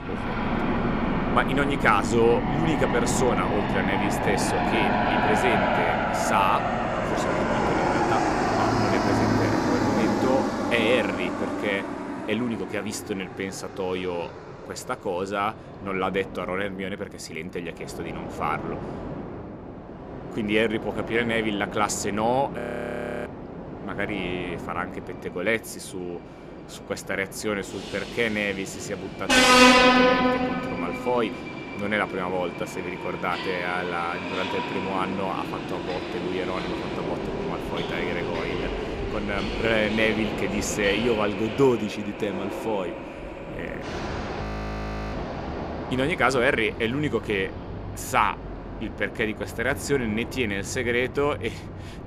ovviamente. Ma in ogni caso, l'unica persona, oltre a Neville stesso, che lì presente sa, forse anche Piton in realtà, ma non è presente a quel momento, è Harry, perché è l'unico che ha visto nel pensatoio questa cosa, non l'ha detto a Ron Ermione perché Silente gli ha chiesto di non farlo. Quindi Henry può capire Neville, la classe no, ehm, magari farà anche pettegolezzi su, su questa reazione, sul perché Neville si sia buttato così fortemente contro Malfoy. Non è la prima volta, se vi ricordate, alla, durante il primo anno ha fatto a botte, lui e Ron hanno fatto a botte con Malfoy, Tiger e Goyle, con eh, Neville che disse io valgo 12 di te Malfoy. Eh, In ogni caso, Harry è l'unico che sa il perché di questa reazione, ne tiene il segreto, e